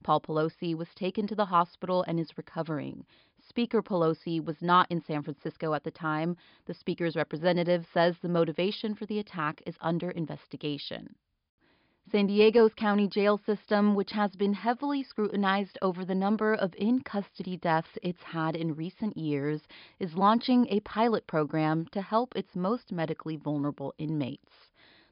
Paul Pelosi was taken to the hospital and is recovering. Speaker Pelosi was not in San Francisco at the time. The Speaker's representative says the motivation for the attack is under investigation. San Diego's county jail system, which has been heavily scrutinized over the number of in custody deaths it's had in recent years, is launching a pilot program to help its most medically vulnerable inmates.